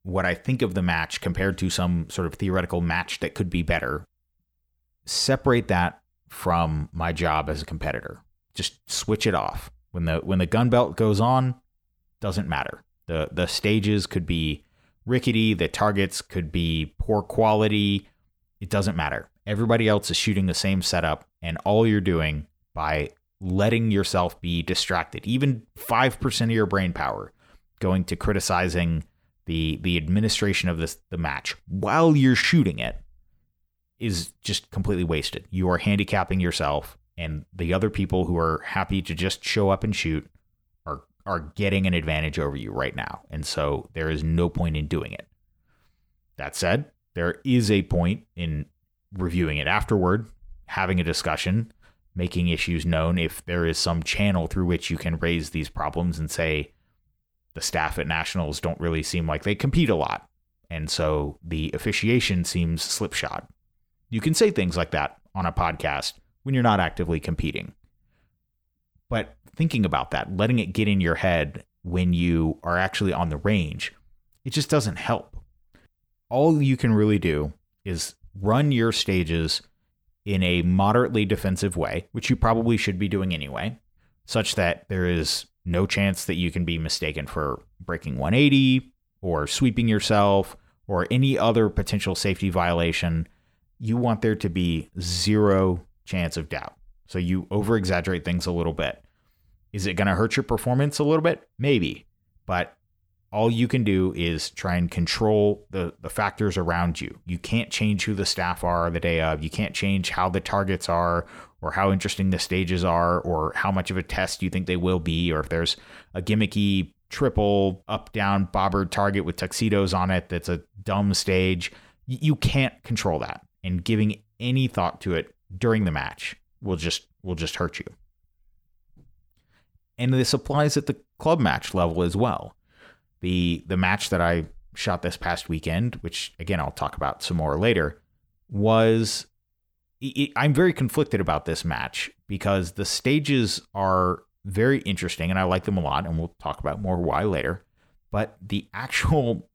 what I think of the match compared to some sort of theoretical match that could be better. Separate that from my job as a competitor. Just switch it off. When the when the gun belt goes on, doesn't matter. The the stages could be rickety, the targets could be poor quality it doesn't matter. Everybody else is shooting the same setup, and all you're doing by letting yourself be distracted, even 5% of your brain power going to criticizing the, the administration of this, the match while you're shooting it, is just completely wasted. You are handicapping yourself, and the other people who are happy to just show up and shoot are, are getting an advantage over you right now. And so there is no point in doing it. That said, there is a point in reviewing it afterward, having a discussion, making issues known if there is some channel through which you can raise these problems and say the staff at Nationals don't really seem like they compete a lot. And so the officiation seems slipshod. You can say things like that on a podcast when you're not actively competing. But thinking about that, letting it get in your head when you are actually on the range, it just doesn't help. All you can really do is run your stages in a moderately defensive way, which you probably should be doing anyway, such that there is no chance that you can be mistaken for breaking 180 or sweeping yourself or any other potential safety violation. You want there to be zero chance of doubt. So you over exaggerate things a little bit. Is it going to hurt your performance a little bit? Maybe. But all you can do is try and control the, the factors around you. You can't change who the staff are the day of. You can't change how the targets are or how interesting the stages are or how much of a test you think they will be. Or if there's a gimmicky triple up down bobber target with tuxedos on it that's a dumb stage, you can't control that. And giving any thought to it during the match will just, will just hurt you. And this applies at the club match level as well the The match that I shot this past weekend, which again I'll talk about some more later, was it, it, I'm very conflicted about this match because the stages are very interesting and I like them a lot, and we'll talk about more why later. but the actual